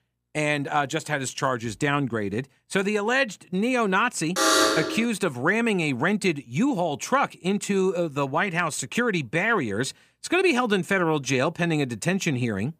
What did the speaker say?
And uh, just had his charges downgraded. So, the alleged neo Nazi accused of ramming a rented U-Haul truck into uh, the White House security barriers is going to be held in federal jail pending a detention hearing